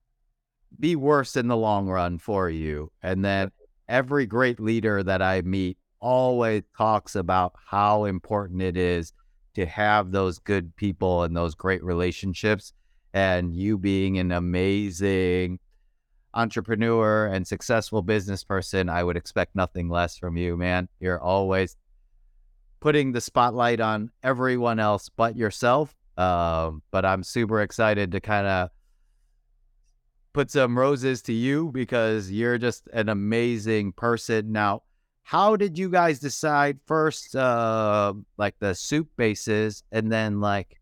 be worse in the long run for you. And then every great leader that I meet always talks about how important it is to have those good people and those great relationships. And you being an amazing entrepreneur and successful business person, I would expect nothing less from you, man. You're always putting the spotlight on everyone else but yourself. Um, but I'm super excited to kind of put some roses to you because you're just an amazing person. Now, how did you guys decide first, uh, like the soup bases and then, like,